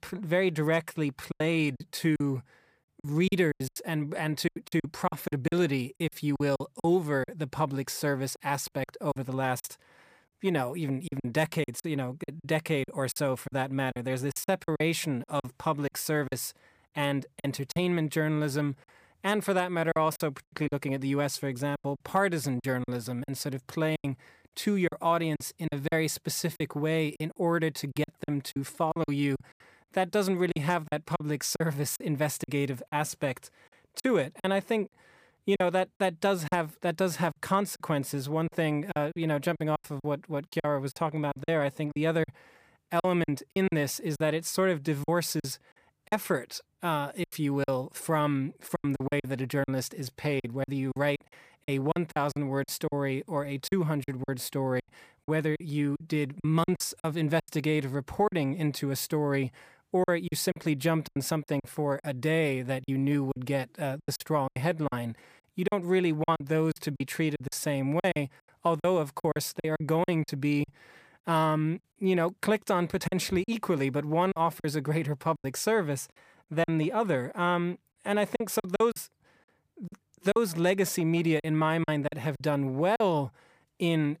very directly played to readers and and to to profitability if you will over the public service aspect over the last you know even even decades you know a decade or so for that matter there's this separation of public service and entertainment journalism, and for that matter, also particularly looking at the US, for example, partisan journalism and sort of playing to your audience in a very specific way in order to get them to follow you, that doesn't really have that public service investigative aspect to it. And I think you know that that does have that does have consequences. One thing uh, you know, jumping off of what what Chiara was talking about there, I think the other element in this is that it sort of divorces, Effort, uh, if you will, from from the way that a journalist is paid. Whether you write a one thousand word story or a two hundred word story, whether you did months of investigative reporting into a story, or you simply jumped on something for a day that you knew would get uh, the strong headline, you don't really want those to be treated the same way. Although, of course, they are going to be. Um, you know, clicked on potentially equally, but one offers a greater public service than the other. Um, and I think so. Those, those legacy media in my mind that have done well in